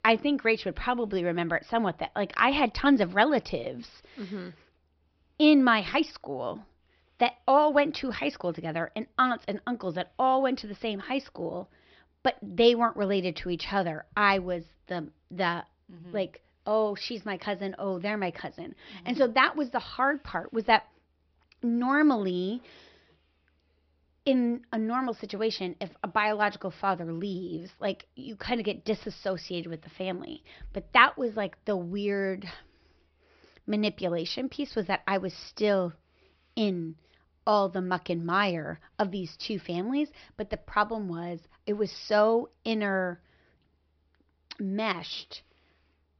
I think Rach would probably remember it somewhat. That like I had tons of relatives mm-hmm. in my high school that all went to high school together, and aunts and uncles that all went to the same high school, but they weren't related to each other. I was the the mm-hmm. like oh she's my cousin oh they're my cousin, mm-hmm. and so that was the hard part was that normally in a normal situation if a biological father leaves like you kind of get disassociated with the family but that was like the weird manipulation piece was that i was still in all the muck and mire of these two families but the problem was it was so inner meshed